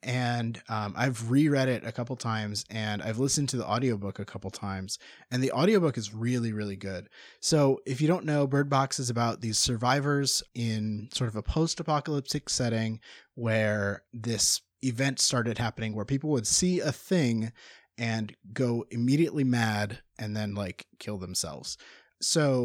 and um, i've reread it a couple times and i've listened to the audiobook a couple times and the audiobook is really really good so if you don't know bird box is about these survivors in sort of a post-apocalyptic setting where this event started happening where people would see a thing and go immediately mad and then like kill themselves so